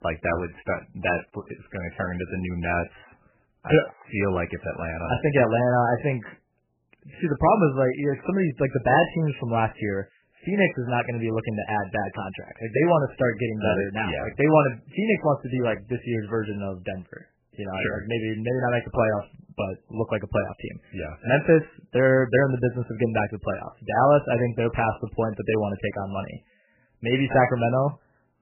like that would start that is going to turn into the new Nets, I feel like it's Atlanta. I think Atlanta. I think. See, the problem is like like some of these like the bad teams from last year. Phoenix is not going to be looking to add bad contracts. Like they want to start getting better now. Like they want to. Phoenix wants to be like this year's version of Denver. You know, sure. like maybe, maybe not make the playoffs, but look like a playoff team. Yeah, Memphis they're they're in the business of getting back to the playoffs. Dallas, I think they're past the point that they want to take on money. Maybe Sacramento,